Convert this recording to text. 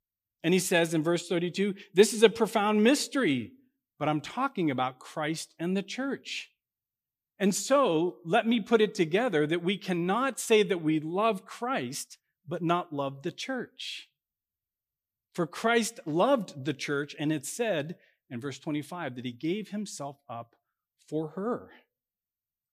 And he says in verse 32, this is a profound mystery, but I'm talking about Christ and the church. And so, let me put it together that we cannot say that we love Christ but not love the church. For Christ loved the church and it said and verse 25 that he gave himself up for her.